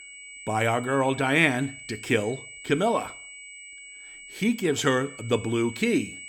by our girl Diane to kill Camilla. He gives her the blue key,